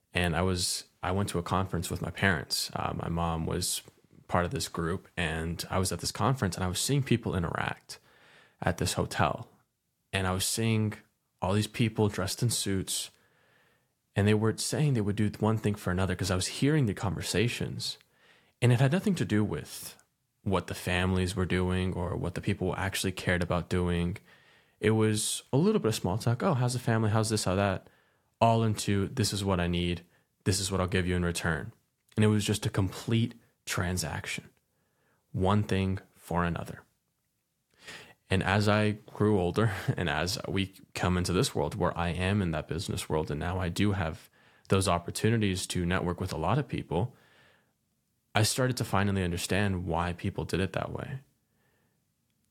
and i was i went to a conference with my parents uh, my mom was part of this group and i was at this conference and i was seeing people interact at this hotel and i was seeing all these people dressed in suits and they were saying they would do one thing for another because i was hearing the conversations and it had nothing to do with what the families were doing or what the people actually cared about doing it was a little bit of small talk oh how's the family how's this how that all into this is what i need this is what i'll give you in return and it was just a complete Transaction one thing for another, and as I grew older, and as we come into this world where I am in that business world, and now I do have those opportunities to network with a lot of people, I started to finally understand why people did it that way.